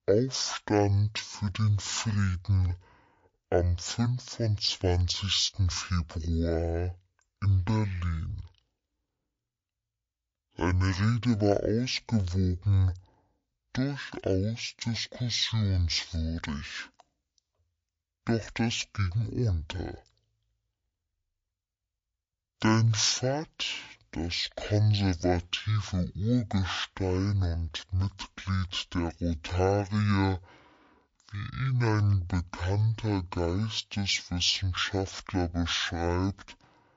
Aufstand für den Frieden am 25. Februar in Berlin. Seine Rede war ausgewogen, durchaus diskussionswürdig. Doch das ging unter. Denn Fatt, das konservative Urgestein und Mitglied der Rotarier, wie ihn ein bekannter Geisteswissenschaftler beschreibt,